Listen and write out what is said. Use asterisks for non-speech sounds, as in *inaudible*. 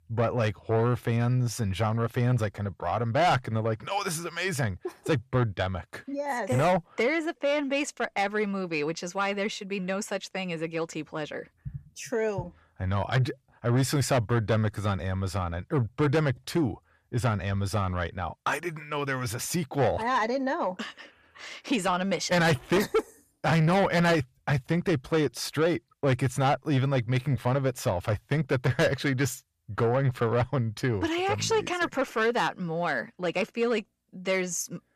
But like horror fans and genre fans, like kind of brought him back, and they're like, "No, this is amazing!" It's like Birdemic. Yeah, you know, there is a fan base for every movie, which is why there should be no such thing as a guilty pleasure. True. I know. I, I recently saw Birdemic is on Amazon, and or Birdemic Two is on Amazon right now. I didn't know there was a sequel. Yeah, I didn't know. *laughs* He's on a mission, and I think *laughs* I know, and I I think they play it straight. Like it's not even like making fun of itself. I think that they're actually just going for round two but i actually kind of prefer that more like i feel like there's